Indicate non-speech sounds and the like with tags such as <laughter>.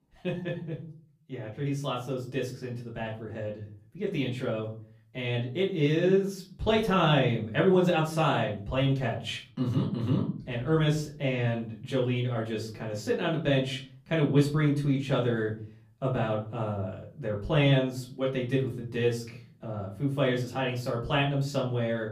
<laughs> yeah, after he slots those discs into the back of her head, we get the intro, and it is playtime. Everyone's outside playing catch, mm-hmm, mm-hmm. and Ermis and Jolene are just kind of sitting on a bench, kind of whispering to each other about uh, their plans, what they did with the disc. Uh, Foo Fighters is hiding Star Platinum somewhere.